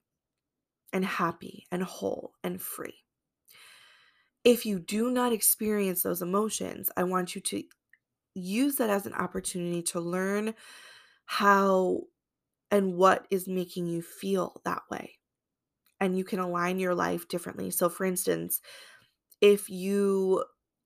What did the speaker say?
and happy, and whole, and free. If you do not experience those emotions, I want you to use that as an opportunity to learn how and what is making you feel that way. And you can align your life differently. So, for instance, if you,